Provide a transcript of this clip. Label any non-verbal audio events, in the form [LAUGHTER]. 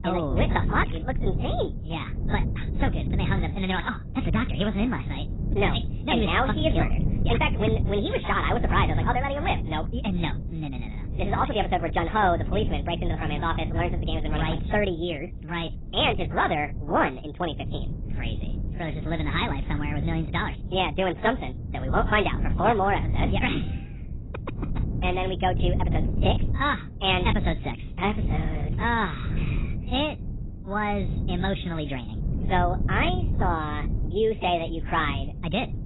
oh, like, what the fuck? Yeah. It looks insane. Yeah. But uh, so good when they hung them, and then they were like, "Oh, that's the doctor. He wasn't in last night. No, [LAUGHS] like, no, and he was now. He is killed. murdered. Yeah. In fact, when when he was shot, I was surprised. I was like, "Oh, they're letting him live. Nope. Yeah, and no, no, no, no, no. This is anyway. also the episode where Jun Ho, the policeman, breaks into the front mm-hmm. man's office, learns that the game has been running right. for like thirty years. Right. And his brother won in twenty fifteen. Crazy. His brother's just living the high life somewhere with millions of dollars. Yeah, doing something." that we won't find out for four yeah. more episodes. Yeah, right. [LAUGHS] and then we go to episode 6. Oh. And episode 6. Episode 6. Oh, it was emotionally draining. So I saw you say that you cried. I did.